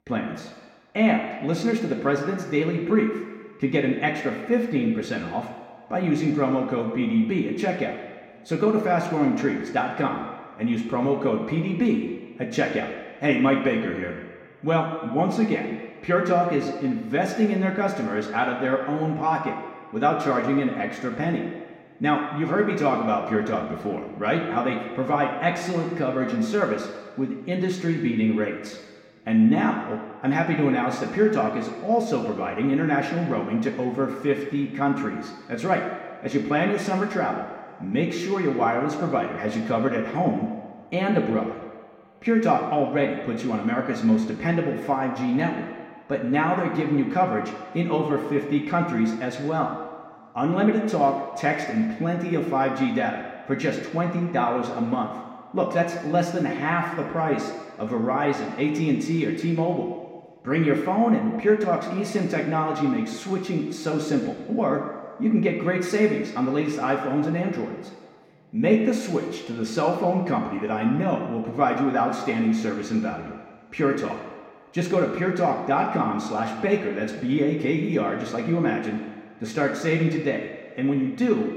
plants. And listeners to the President's Daily Brief can get an extra 15% off by using promo code PDB at checkout. So go to fastgrowingtrees.com and use promo code PDB at checkout. Hey, Mike Baker here. Well, once again, Pure Talk is investing in their customers out of their own pocket without charging an extra penny. Now, you've heard me talk about Pure Talk before, right? How they provide excellent coverage and service with industry-beating rates and now i'm happy to announce that pure talk is also providing international roaming to over 50 countries that's right as you plan your summer travel make sure your wireless provider has you covered at home and abroad pure talk already puts you on america's most dependable 5g network but now they're giving you coverage in over 50 countries as well unlimited talk text and plenty of 5g data for just $20 a month Look, that's less than half the price of Verizon, AT&T, or T-Mobile. Bring your phone, and PureTalk's eSIM technology makes switching so simple. Or you can get great savings on the latest iPhones and Androids. Make the switch to the cell phone company that I know will provide you with outstanding service and value. Pure Talk. Just go to puretalk.com/baker. That's B-A-K-E-R, just like you imagined. To start saving today, and when you do,